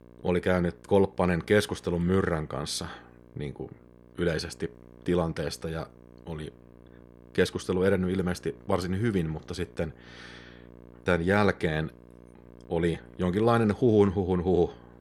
oli käynyt Kolppanen keskustelun Myrrän kanssa niin kuin yleisesti tilanteesta ja oli keskustelu edennyt ilmeisesti varsin hyvin, mutta sitten tämän jälkeen oli jonkinlainen huhun huhun huhu